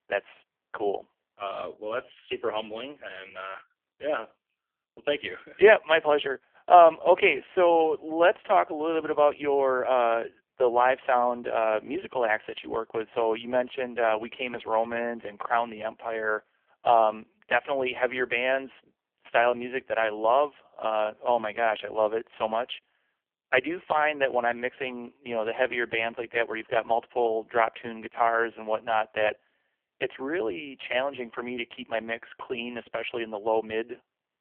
that's. Cool. Uh well that's super humbling and uh yeah. Well thank you. yeah, my pleasure. Um okay, so let's talk a little bit about your uh the live sound uh musical acts that you work with. So you mentioned uh We Came as Romans and Crown the Empire. Um definitely heavier bands style of music that I love. Uh oh my gosh, I love it so much. I do find that when I'm mixing, you know, the heavier bands like that where you've got multiple drop tune guitars and whatnot that it's really challenging for me to keep my mix clean, especially in the low mid